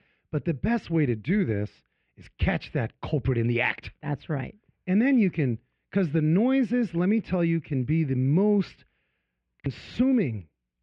But the best way to do this is catch that culprit in the act. That's right. And then you can, because the noises, let me tell you, can be the most consuming.